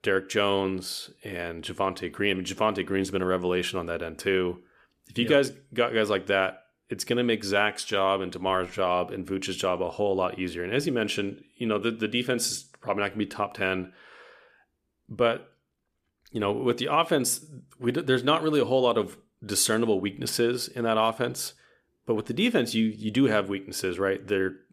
Derek Jones and Javante Green, I mean, Javante Green's been a revelation on that end too. If you yeah. guys got guys like that, it's going to make Zach's job and Damar's job and Vooch's job a whole lot easier. And as you mentioned, you know the, the defense is probably not going to be top ten, but you know with the offense, we, there's not really a whole lot of discernible weaknesses in that offense. But with the defense, you you do have weaknesses, right? They're